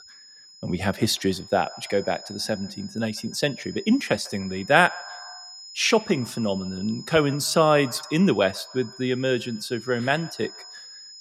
And we have histories of that which go back to the 17th and 18th century. But interestingly, that shopping phenomenon coincides in the West with the emergence of romantic.